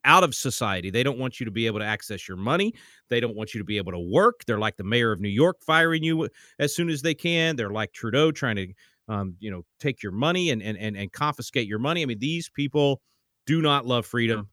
out of society they don't want you to be able to access your money they don't want you to be able to work they're like the mayor of new york firing you as soon as they can they're like trudeau trying to um, you know, take your money and, and, and, and confiscate your money i mean these people do not love freedom